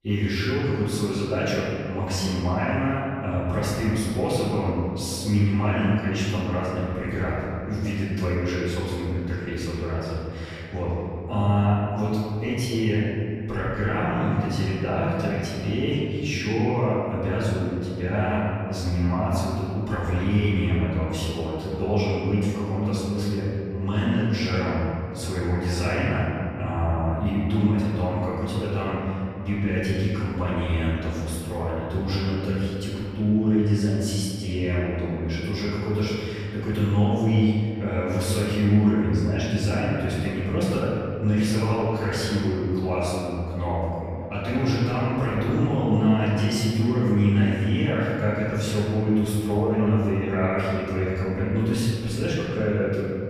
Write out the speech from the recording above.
и решил какую-то свою задачу максимально простым способом с минимальным количеством разных преград в виде твоих же собственных интерфейсов дурацких. Вот. А вот эти программы и вот эти редакторы теперь еще обязывают тебя заниматься вот управлением этого всего. Ты должен быть в каком-то смысле менеджером своего дизайна, и думать о том, как у тебя там библиотеки компонентов устроены. Ты уже над архитектурой дизайн-системы думаешь. Это уже какой-то, какой-то новый э, высокий уровень, знаешь, дизайна. То есть ты не просто нарисовал красивую классную кнопку, а ты уже там продумал на 10 уровней наверх, как это все будет устроено в иерархии твоих компонентов. Ну то есть представляешь, какая это